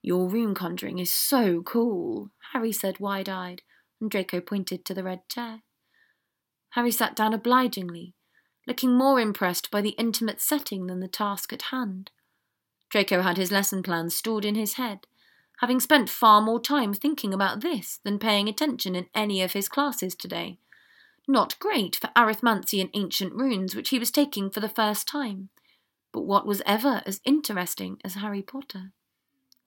your room conjuring is so cool harry said wide-eyed and draco pointed to the red chair harry sat down obligingly looking more impressed by the intimate setting than the task at hand draco had his lesson plans stored in his head Having spent far more time thinking about this than paying attention in any of his classes today. Not great for Arithmancy and Ancient Runes, which he was taking for the first time, but what was ever as interesting as Harry Potter?